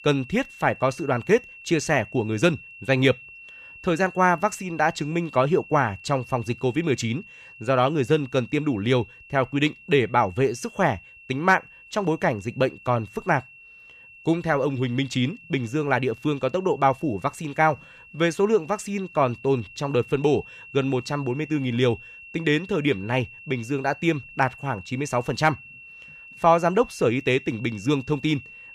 cần thiết phải có sự đoàn kết, chia sẻ của người dân, doanh nghiệp. Thời gian qua, vaccine đã chứng minh có hiệu quả trong phòng dịch COVID-19. Do đó, người dân cần tiêm đủ liều theo quy định để bảo vệ sức khỏe, tính mạng trong bối cảnh dịch bệnh còn phức tạp. Cùng theo ông Huỳnh Minh Chín, Bình Dương là địa phương có tốc độ bao phủ vaccine cao. Về số lượng vaccine còn tồn trong đợt phân bổ gần 144.000 liều, Tính đến thời điểm này, Bình Dương đã tiêm đạt khoảng 96%. Phó Giám đốc Sở Y tế tỉnh Bình Dương thông tin,